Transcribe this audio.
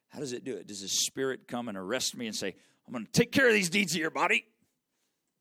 How does it do it? Does His Spirit come and arrest me and say, I'm going to take care of these deeds of your body?